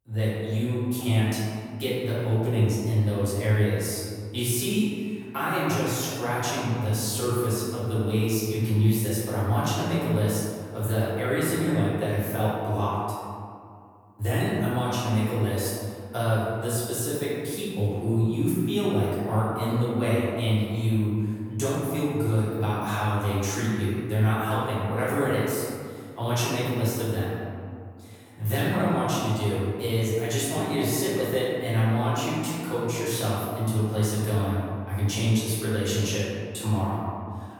that you can't get the openings in those areas. You see. I am just scratching the surface of the ways you can use this, but I want you to make a list of the areas in your life that have felt blocked. Then I want you to make a list of the specific people who you feel like are in the way and you don't feel good about how they treat you. They're not helping, whatever it is. I want you to make a list of them. Then, what I want you to do is, I just want you to sit with it and I want you to coach yourself into a place of going, I can change this relationship tomorrow.